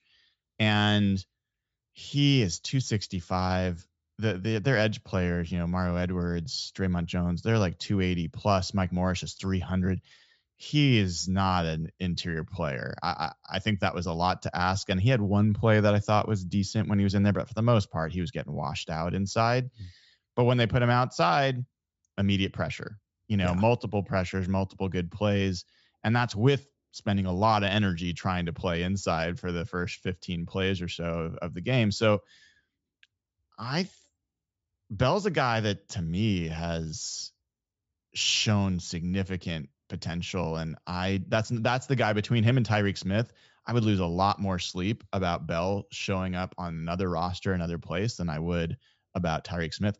And he is 265. The, the their edge players, you know, Mario Edwards, Draymond Jones, they're like 280 plus, Mike Morris is 300. He is not an interior player. I, I I think that was a lot to ask and he had one play that I thought was decent when he was in there, but for the most part he was getting washed out inside. But when they put him outside, Immediate pressure, you know, yeah. multiple pressures, multiple good plays. And that's with spending a lot of energy trying to play inside for the first 15 plays or so of, of the game. So I, Bell's a guy that to me has shown significant potential. And I, that's, that's the guy between him and Tyreek Smith. I would lose a lot more sleep about Bell showing up on another roster, another place than I would. About Tyreek Smith.